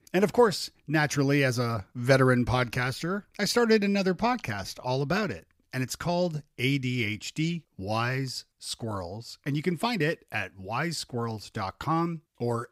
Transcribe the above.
And of course, naturally, as a veteran podcaster, I started another podcast all about it. And it's called ADHD Wise Squirrels. And you can find it at wisequirrels.com or